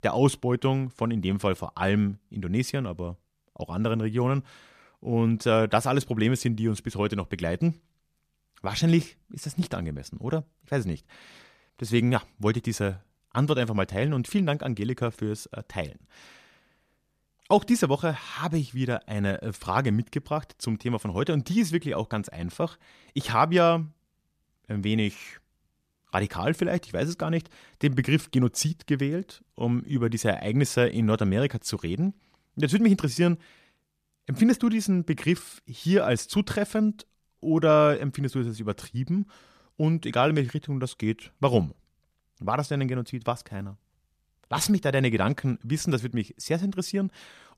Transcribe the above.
der Ausbeutung von in dem Fall vor allem Indonesien, aber auch anderen Regionen und äh, das alles Probleme sind, die uns bis heute noch begleiten. Wahrscheinlich ist das nicht angemessen, oder? Ich weiß es nicht. Deswegen ja, wollte ich diese Antwort einfach mal teilen und vielen Dank Angelika fürs Teilen. Auch diese Woche habe ich wieder eine Frage mitgebracht zum Thema von heute und die ist wirklich auch ganz einfach. Ich habe ja ein wenig radikal vielleicht, ich weiß es gar nicht, den Begriff Genozid gewählt, um über diese Ereignisse in Nordamerika zu reden. Jetzt würde mich interessieren, empfindest du diesen Begriff hier als zutreffend oder empfindest du es als übertrieben und egal in welche Richtung das geht, warum? War das denn ein Genozid? Was keiner? Lass mich da deine Gedanken wissen, das würde mich sehr, sehr, interessieren.